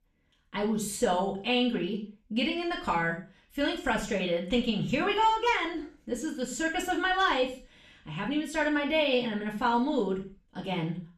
I was so angry getting in the car, feeling frustrated, thinking, Here we go again. This is the circus of my life. I haven't even started my day and I'm in a foul mood. Again,